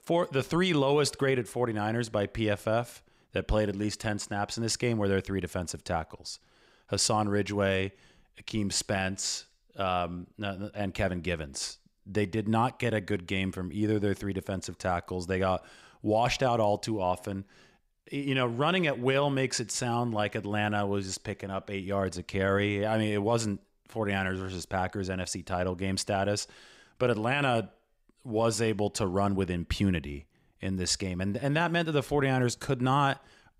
four, the three lowest graded 49ers by PFF that played at least ten snaps in this game were their three defensive tackles: Hassan Ridgeway, Akeem Spence, um, and Kevin Givens. They did not get a good game from either of their three defensive tackles. They got washed out all too often. You know, running at will makes it sound like Atlanta was just picking up eight yards a carry. I mean, it wasn't 49ers versus Packers NFC title game status, but Atlanta was able to run with impunity in this game. And and that meant that the 49ers could not